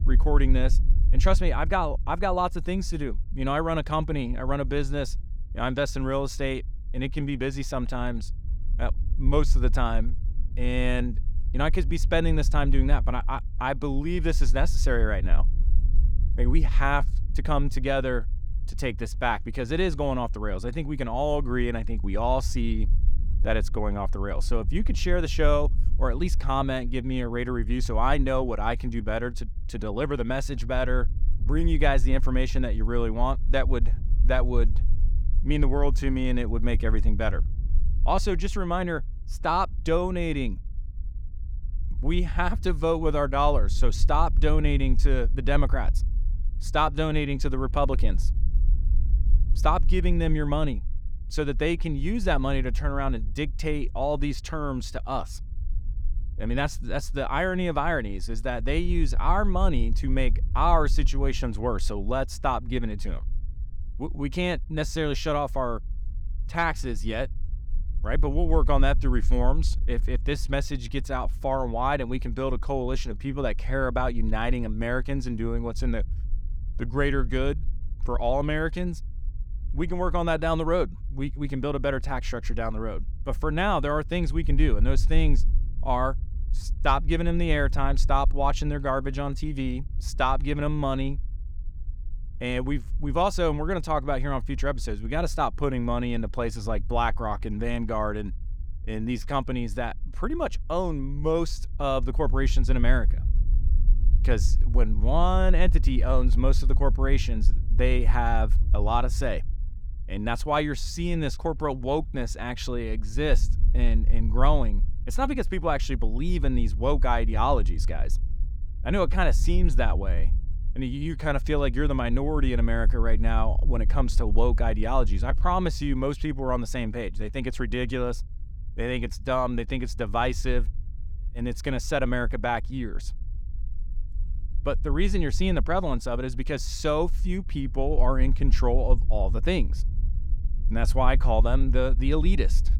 recording this and trust me i've got i've got lots of things to do you know i run a company i run a business you know, i invest in real estate and it can be busy sometimes most of the time and you know i could be spending this time doing that but i i, I believe this is necessary right now I mean, we have to come together to take this back because it is going off the rails. I think we can all agree, and I think we all see that it's going off the rails. So if you could share the show or at least comment, give me a rate or review, so I know what I can do better to to deliver the message better, bring you guys the information that you really want. That would that would mean the world to me, and it would make everything better. Also, just a reminder: stop donating. We have to vote with our dollars, so stop donating to the Democrats stop donating to the republicans stop giving them your money so that they can use that money to turn around and dictate all these terms to us i mean that's that's the irony of ironies is that they use our money to make our situations worse so let's stop giving it to them we, we can't necessarily shut off our taxes yet right but we'll work on that through reforms if if this message gets out far and wide and we can build a coalition of people that care about uniting americans and doing what's in the the greater good for all Americans, we can work on that down the road. We, we can build a better tax structure down the road. But for now, there are things we can do. And those things are stop giving them the airtime, stop watching their garbage on TV, stop giving them money. And we've we've also, and we're gonna talk about here on future episodes, we've got to stop putting money into places like BlackRock and Vanguard and and these companies that pretty much own most of the corporations in America. Because when one entity owns most of the corporations, they have a lot of say. And that's why you're seeing this corporate wokeness actually exist and, and growing. It's not because people actually believe in these woke ideologies, guys. I know it kind of seems that way. I and mean, you kind of feel like you're the minority in America right now when it comes to woke ideologies. I promise you, most people are on the same page. They think it's ridiculous, they think it's dumb, they think it's divisive, and it's going to set America back years. But the reason you're seeing the prevalence of it is because so few people are in control of all the things, and that's why I call them the the elitist.